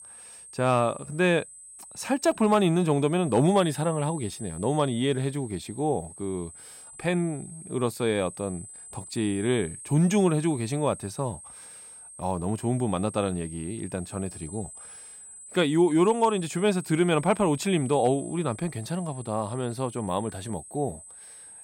자 근데 살짝 불만이 있는 정도면 너무 많이 사랑을 하고 계시네요 너무 많이 이해를 해주고 계시고 그 팬으로서의 어떤 덕질을 존중을 해주고 계신 것 같아서 어 너무 좋은 분만났다는 얘기 일단 전해드리고 그러니까 요, 요런 거를 이제 주변에서 들으면 (8857님도)/(팔팔오칠 님도) 어, 우리 남편 괜찮은가 보다 하면서 좀 마음을 다시 먹고